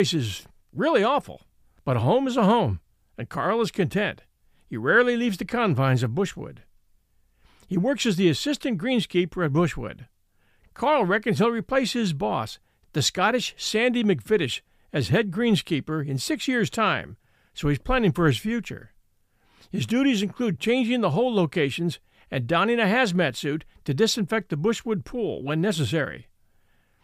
is really awful. But a home is a home, and Carl is content. He rarely leaves the confines of Bushwood. He works as the assistant greenskeeper at Bushwood. Carl reckons he'll replace his boss, the Scottish Sandy McFittish. As head greenskeeper in six years' time, so he's planning for his future. His duties include changing the hole locations and donning a hazmat suit to disinfect the Bushwood pool when necessary.